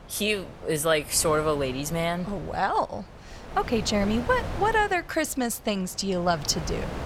he is like sort of a ladies man oh well okay Jeremy what what other Christmas things do you love to do